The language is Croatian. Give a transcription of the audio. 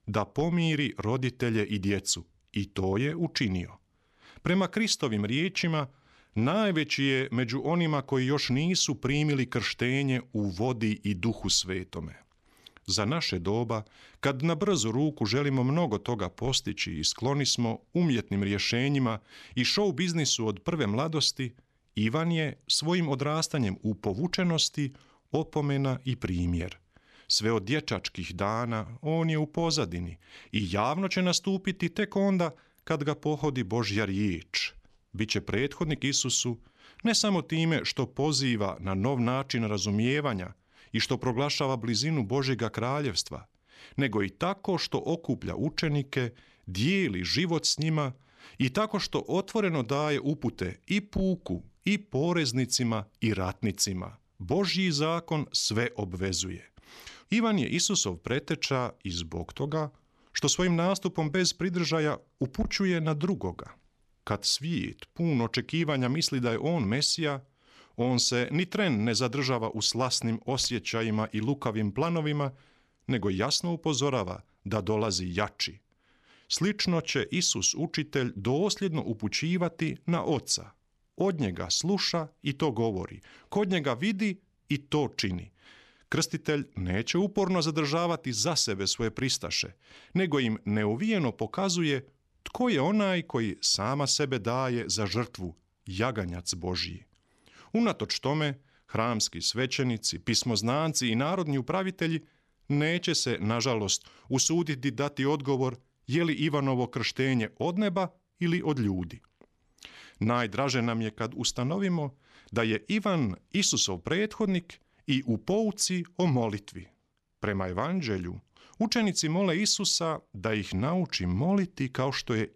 da pomiri roditelje i djecu i to je učinio. Prema Kristovim riječima, najveći je među onima koji još nisu primili krštenje u vodi i duhu svetome za naše doba, kad na brzu ruku želimo mnogo toga postići i skloni smo umjetnim rješenjima i show biznisu od prve mladosti, Ivan je svojim odrastanjem u povučenosti opomena i primjer. Sve od dječačkih dana on je u pozadini i javno će nastupiti tek onda kad ga pohodi Božja riječ. Biće prethodnik Isusu ne samo time što poziva na nov način razumijevanja i što proglašava blizinu Božjega kraljevstva, nego i tako što okuplja učenike, dijeli život s njima i tako što otvoreno daje upute i puku i poreznicima i ratnicima. Božji zakon sve obvezuje. Ivan je Isusov preteča i zbog toga što svojim nastupom bez pridržaja upućuje na drugoga. Kad svijet pun očekivanja misli da je on Mesija, on se ni tren ne zadržava u slasnim osjećajima i lukavim planovima, nego jasno upozorava da dolazi jači. Slično će Isus učitelj dosljedno upućivati na oca. Od njega sluša i to govori. Kod njega vidi i to čini. Krstitelj neće uporno zadržavati za sebe svoje pristaše, nego im neuvijeno pokazuje tko je onaj koji sama sebe daje za žrtvu, jaganjac Božji. Unatoč tome, hramski svećenici, pismoznanci i narodni upravitelji neće se, nažalost, usuditi dati odgovor je li Ivanovo krštenje od neba ili od ljudi. Najdraže nam je kad ustanovimo da je Ivan Isusov prethodnik i u pouci o molitvi. Prema evanđelju, učenici mole Isusa da ih nauči moliti kao što je